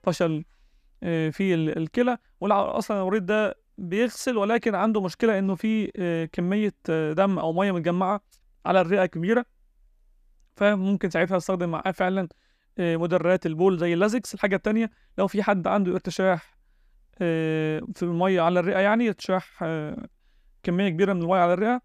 فشل في الكلى اصلا المريض ده بيغسل ولكن عنده مشكله انه في كميه دم او ميه متجمعه على الرئه كبيره فممكن ممكن ساعتها استخدم معاه فعلا مدرات البول زي اللازكس الحاجة الثانية لو في حد عنده ارتشاح في المية على الرئة يعني ارتشاح كمية كبيرة من المية على الرئة